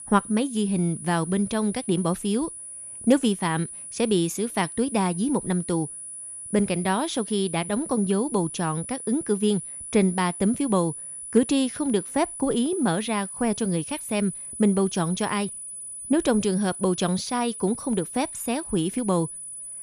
hoặc máy ghi hình vào bên trong các điểm bỏ phiếu. Nếu vi phạm, sẽ bị xử phạt tối đa dưới một năm tù. Bên cạnh đó, sau khi đã đóng con dấu bầu chọn các ứng cử viên trên 3 tấm phiếu bầu, cử tri không được phép cố ý mở ra khoe cho người khác xem mình bầu chọn cho ai. Nếu trong trường hợp bầu chọn sai cũng không được phép xé hủy phiếu bầu.